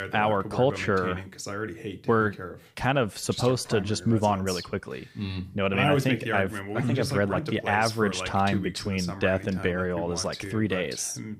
our culture, we're kind of supposed to just move on really quickly. You know what I mean? I think I've I think mm-hmm. I've read like the average time between death and burial is like 3 days